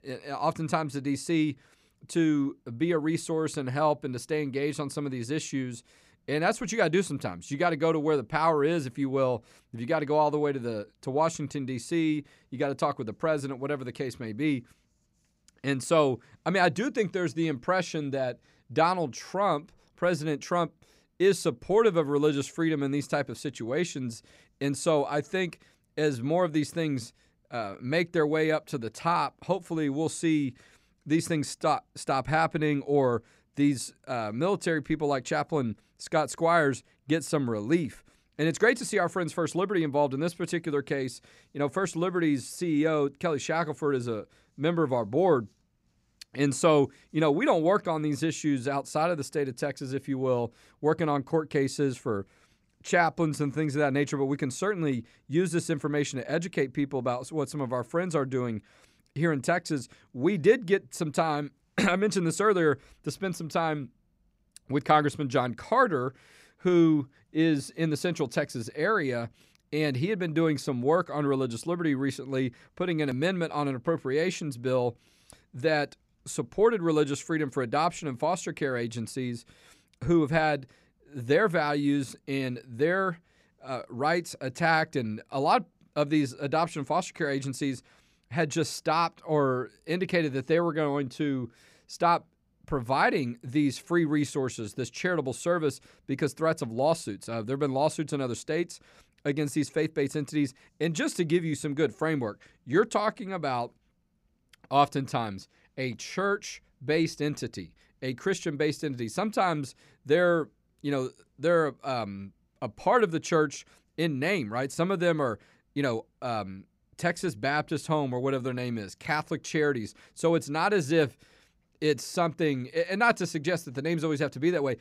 Oftentimes the DC to be a resource and help and to stay engaged on some of these issues, and that's what you got to do. Sometimes you got to go to where the power is, if you will. If you got to go all the way to the to Washington DC, you got to talk with the president, whatever the case may be. And so, I mean, I do think there's the impression that Donald Trump, President Trump, is supportive of religious freedom in these type of situations. And so, I think as more of these things. Uh, make their way up to the top. Hopefully, we'll see these things stop stop happening, or these uh, military people like Chaplain Scott Squires get some relief. And it's great to see our friends First Liberty involved in this particular case. You know, First Liberty's CEO Kelly Shackelford is a member of our board, and so you know we don't work on these issues outside of the state of Texas, if you will, working on court cases for. Chaplains and things of that nature, but we can certainly use this information to educate people about what some of our friends are doing here in Texas. We did get some time, I mentioned this earlier, to spend some time with Congressman John Carter, who is in the central Texas area, and he had been doing some work on religious liberty recently, putting an amendment on an appropriations bill that supported religious freedom for adoption and foster care agencies who have had. Their values and their uh, rights attacked, and a lot of these adoption and foster care agencies had just stopped or indicated that they were going to stop providing these free resources, this charitable service, because threats of lawsuits. Uh, there have been lawsuits in other states against these faith based entities. And just to give you some good framework, you're talking about oftentimes a church based entity, a Christian based entity. Sometimes they're you know they're um, a part of the church in name right some of them are you know um, texas baptist home or whatever their name is catholic charities so it's not as if it's something and not to suggest that the names always have to be that way